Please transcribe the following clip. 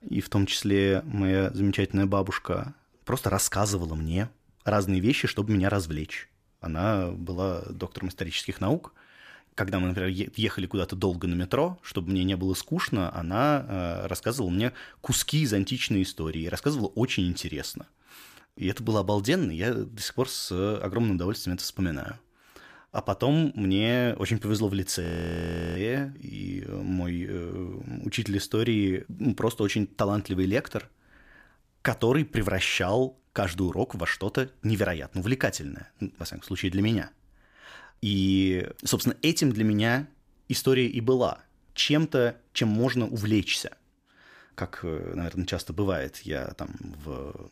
И в том числе моя замечательная бабушка просто рассказывала мне разные вещи, чтобы меня развлечь. Она была доктором исторических наук. Когда мы, например, ехали куда-то долго на метро, чтобы мне не было скучно, она рассказывала мне куски из античной истории. Я рассказывала очень интересно. И это было обалденно. Я до сих пор с огромным удовольствием это вспоминаю. А потом мне очень повезло в лицее, и мой э, учитель истории, просто очень талантливый лектор, который превращал каждый урок во что-то невероятно увлекательное, во всяком случае для меня. И, собственно, этим для меня история и была. Чем-то, чем можно увлечься. Как, наверное, часто бывает, я там в